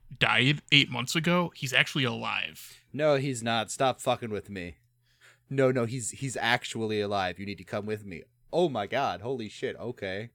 died eight months ago he's actually alive no he's not stop fucking with me no no he's, he's actually alive you need to come with me oh my god holy shit okay